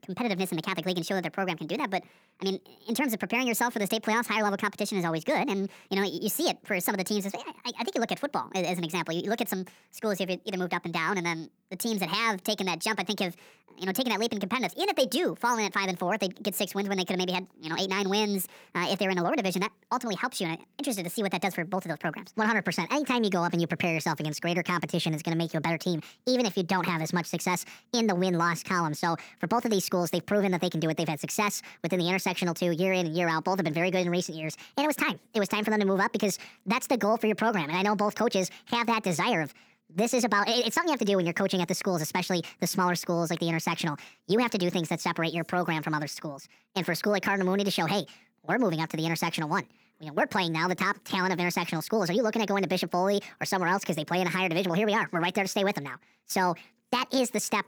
competitiveness in the catholic league and show that their program can do that but i mean in terms of preparing yourself for the state playoffs, higher level competition is always good. And, you know, you see it for some of the teams. I think you look at football as an example. You look at some schools who have either moved up and down, and then the teams that have taken that jump, I think, have, you know, taken that leap in competitiveness. Even if they do fall in at five and four, if they get six wins when they could have maybe had, you know, eight, nine wins uh, if they were in a lower division, that ultimately helps you. And Interested to see what that does for both of those programs. 100%. Anytime you go up and you prepare yourself against greater competition, it's going to make you a better team, even if you don't have as much success in the win loss column. So, for both of these schools, they've proven that they can do it. They've had success within the intersectional two year in and year out. Both have been very good in recent years. And it was time. It was time for them to move up because that's the goal for your program. And I know both coaches have that desire of. This is about it, it's something you have to do when you're coaching at the schools, especially the smaller schools like the intersectional. You have to do things that separate your program from other schools. And for a school like Cardinal Mooney to show, hey, we're moving up to the intersectional one. You we know, we're playing now the top talent of intersectional schools. Are you looking at going to Bishop Foley or somewhere else because they play in a higher division? Well, here we are. We're right there to stay with them now. So that is the step,